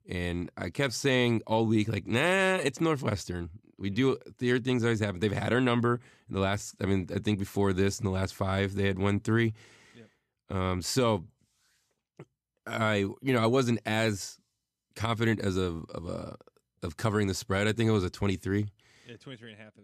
and i kept saying all week like nah it's northwestern we do the things always happen they've had our number in the last i mean i think before this in the last five they had one three yep. um, so i you know i wasn't as confident as a, of, a, of covering the spread i think it was a 23 yeah,